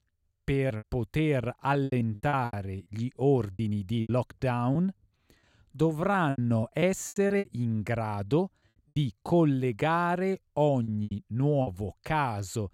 per poter allentare gli ordini di lockdown, dovranno essere in grado di collegare ogni nuovo caso